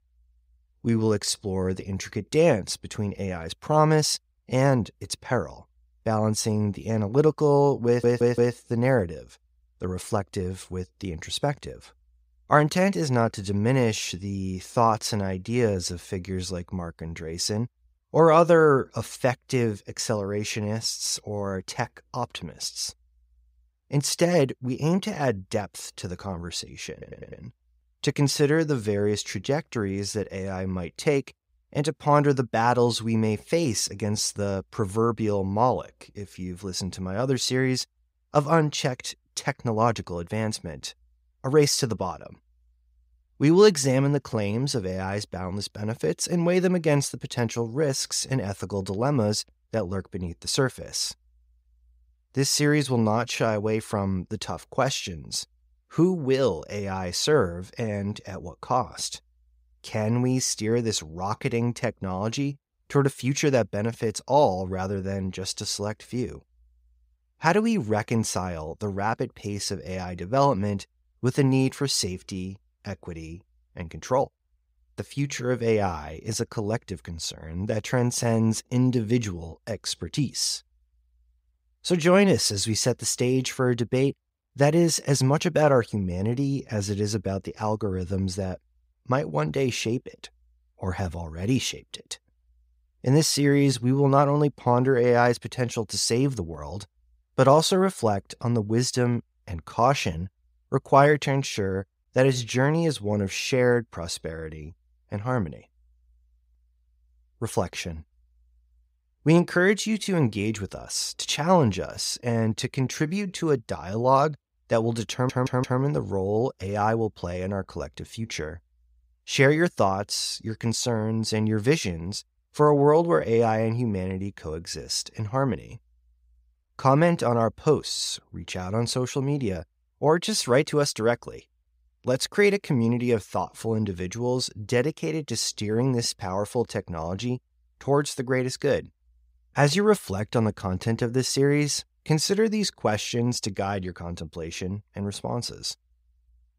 We will explore the intricate dance between AI's promise and its peril, balancing the analytical with the narrative. The reflective with the introspective. Our intent is not to diminish the thoughts and ideas of figures like Mark Andreessen or other effective accelerationists or tech optimists. Instead, we aim to add depth to the conversation, to consider the various trajectories that AI might take, and to ponder the battles we may face against the proverbial Moloch, if you've listened to my other series, of unchecked. Technological advancement, a race to the bottom. We will examine the claims of AI's boundless benefits and weigh them against the potential risks and ethical dilemmas that lurk beneath the surface. This series will not shy away from the tough questions Who will AI serve and at what cost? Can we steer this rocketing technology toward a future that benefits all rather than just a select few? How do we reconcile the rapid pace of AI development with the need for safety, equity, and control? The future of AI is a collective concern that transcends individual expertise. So join us as we set the stage for a debate that is as much about our humanity as it is about the algorithms that might one day shape it or have already shaped it. In this series, we will not only ponder AI's potential to save the world but also reflect on the wisdom and caution required to ensure that his journey is one of shared prosperity and harmony reflection. we encourage you to engage with us to challenge us and to contribute to a dialogue that will determine the role ai will play in our collective future share your thoughts your concerns and your visions for a world where ai and humanity coexist in harmony. Comment on our posts, reach out on social media, or just write to us directly. Let's create a community of thoughtful individuals dedicated to steering this powerful technology towards the greatest good. As you reflect on the content of this series, consider these questions to guide your contemplation and responses.